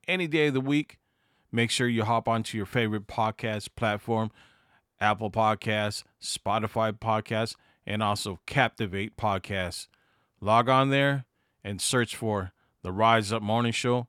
any day of the week, make sure you hop onto your favorite podcast platform, Apple Podcasts, Spotify Podcasts, and also Captivate Podcasts. Log on there and search for the Rise Up Morning Show,